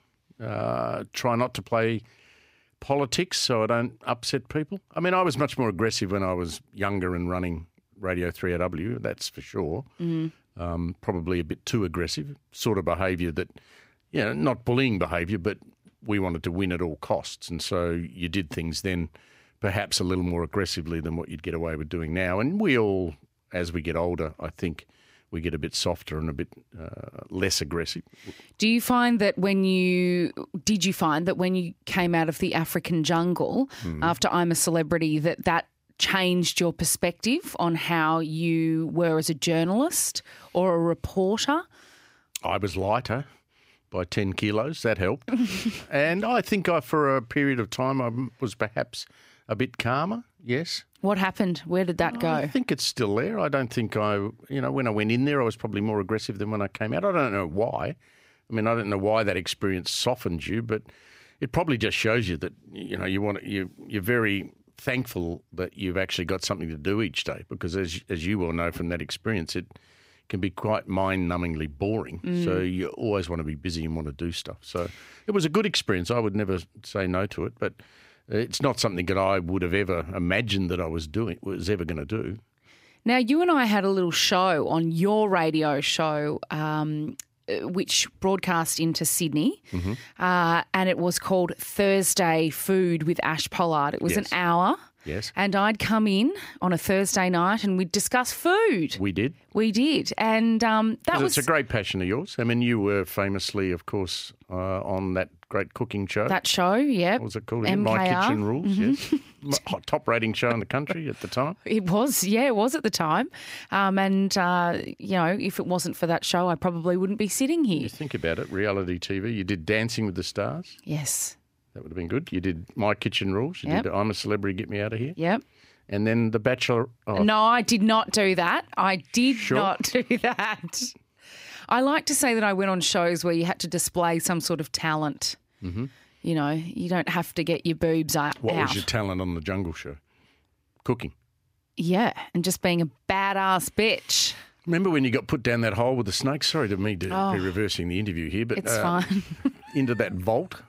try not to play politics so I don't upset people. I mean, I was much more aggressive when I was younger and running Radio 3AW, that's for sure. Mm. Um, probably a bit too aggressive, sort of behaviour that yeah, you know, not bullying behaviour, but we wanted to win at all costs. And so you did things then perhaps a little more aggressively than what you'd get away with doing now. And we all, as we get older, I think we get a bit softer and a bit uh, less aggressive. Do you find that when you did you find that when you came out of the African jungle, hmm. after I'm a celebrity, that that changed your perspective on how you were as a journalist or a reporter? I was lighter. By ten kilos, that helped, and I think I, for a period of time, I was perhaps a bit calmer. Yes. What happened? Where did that go? I think it's still there. I don't think I, you know, when I went in there, I was probably more aggressive than when I came out. I don't know why. I mean, I don't know why that experience softened you, but it probably just shows you that you know you want you you're very thankful that you've actually got something to do each day because, as, as you will know from that experience, it. Can be quite mind-numbingly boring, mm-hmm. so you always want to be busy and want to do stuff. So it was a good experience. I would never say no to it, but it's not something that I would have ever imagined that I was doing was ever going to do. Now you and I had a little show on your radio show, um, which broadcast into Sydney, mm-hmm. uh, and it was called Thursday Food with Ash Pollard. It was yes. an hour. Yes. And I'd come in on a Thursday night and we'd discuss food. We did. We did. And um, that was. It's a great passion of yours. I mean, you were famously, of course, uh, on that great cooking show. That show, yeah. What was it called? MKR. It My Kitchen Rules, mm-hmm. yes. Top rating show in the country at the time. It was, yeah, it was at the time. Um, and, uh, you know, if it wasn't for that show, I probably wouldn't be sitting here. You think about it reality TV, you did Dancing with the Stars. Yes. That would have been good. You did My Kitchen Rules. You yep. did I'm a Celebrity, Get Me Out of Here. Yep. And then The Bachelor. Oh. No, I did not do that. I did sure. not do that. I like to say that I went on shows where you had to display some sort of talent. Mm-hmm. You know, you don't have to get your boobs out. What was your talent on The Jungle Show? Cooking. Yeah, and just being a badass bitch. Remember when you got put down that hole with the snakes? Sorry to me to oh, be reversing the interview here, but. It's uh, fine. Into that vault?